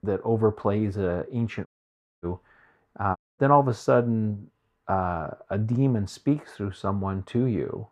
that overplays an ancient worldview, uh, then all of a sudden, uh, a demon speaks through someone to you